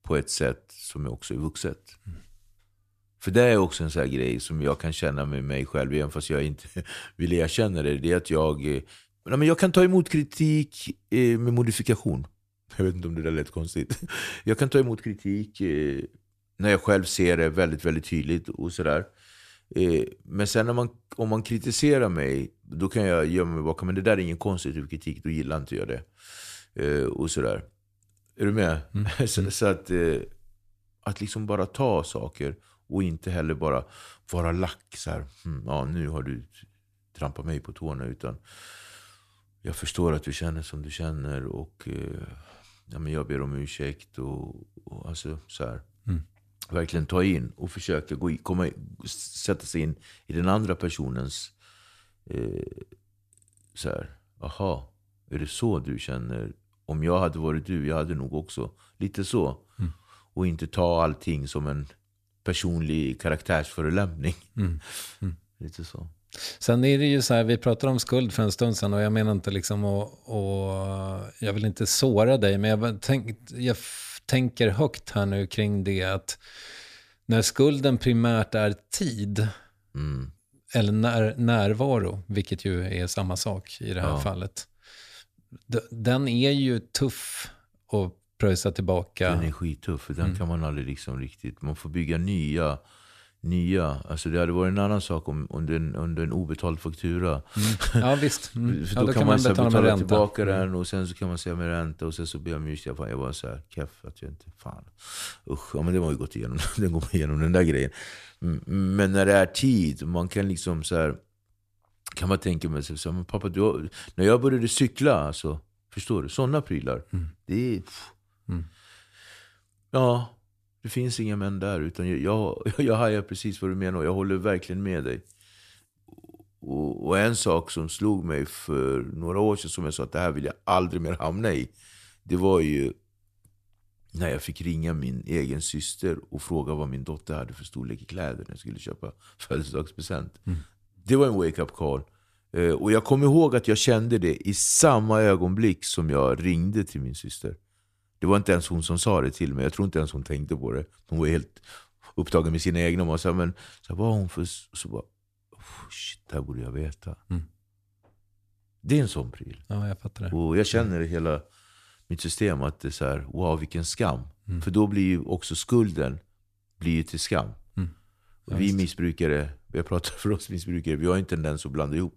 På ett sätt som jag också är vuxet. Mm. För det är också en sån här grej som jag kan känna med mig själv. Även fast jag inte vill erkänna det. Det är att jag eh, men Jag kan ta emot kritik eh, med modifikation. jag vet inte om det där lät konstigt. jag kan ta emot kritik eh, när jag själv ser det väldigt väldigt tydligt. Och sådär. Eh, Men sen när man, om man kritiserar mig. Då kan jag gömma mig bakom. Men det där är ingen konstigt typ kritik. Då gillar inte jag det. Eh, och sådär. Är du med? Mm. Mm. så, så att, eh, att liksom bara ta saker och inte heller bara vara lack. Så här, mm, ja, nu har du trampat mig på tårna. Utan, jag förstår att du känner som du känner. och eh, ja, men Jag ber om ursäkt och, och alltså, så här, mm. Verkligen ta in och försöka gå i, komma i, sätta sig in i den andra personens... Eh, så här, aha är det så du känner? Om jag hade varit du, jag hade nog också. Lite så. Mm. Och inte ta allting som en personlig mm. Mm. Lite så Sen är det ju så här, vi pratade om skuld för en stund sedan. Och jag menar inte liksom och, och, Jag vill inte såra dig, men jag, tänkt, jag f- tänker högt här nu kring det att... När skulden primärt är tid. Mm. Eller när, närvaro, vilket ju är samma sak i det här ja. fallet. Den är ju tuff att pröjsa tillbaka. Den är skittuff. Man, mm. liksom, man får bygga nya. nya. Alltså det hade varit en annan sak om, om under en obetald faktura. Mm. Ja, visst. Mm. Då, ja, då kan man, kan man betala, man med betala ränta. tillbaka mm. den och sen så kan man säga med ränta. Och sen så blir jag mysig. Jag var så här kef, att jag inte, fan Usch, ja, men den ju gått igenom. Den, igenom den där grejen. Men när det är tid. Man kan liksom så här kan man tänka mig, så, så, pappa, har, när jag började cykla, så alltså, förstår du, sådana prylar. Mm. Det, mm. Ja, det finns inga män där. Utan jag hajar jag, jag, jag, precis vad du menar och jag håller verkligen med dig. Och, och en sak som slog mig för några år sedan, som jag sa att det här vill jag aldrig mer hamna i. Det var ju när jag fick ringa min egen syster och fråga vad min dotter hade för storlek i kläder när jag skulle köpa födelsedagspresent. Mm. Det var en wake up call. Och jag kommer ihåg att jag kände det i samma ögonblick som jag ringde till min syster. Det var inte ens hon som sa det till mig. Jag tror inte ens hon tänkte på det. Hon var helt upptagen med sina egna. och så här, Men så men vad hon för... Shit, det här borde jag veta. Mm. Det är en sån pryl. Ja, jag, jag känner i mm. hela mitt system att det är så här, wow vilken skam. Mm. För då blir ju också skulden blir till skam. Mm. Vi vet. missbrukare... Jag pratar för oss missbrukare, vi har en den att blandar ihop